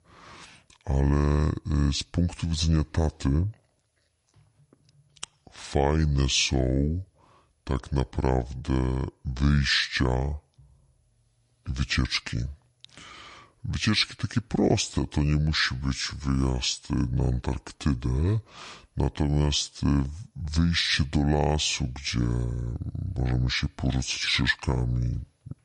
Ale z punktu widzenia taty, Fajne są tak naprawdę wyjścia i wycieczki. Wycieczki takie proste, to nie musi być wyjazd na Antarktydę, natomiast wyjście do lasu, gdzie możemy się porzucać szyszkami,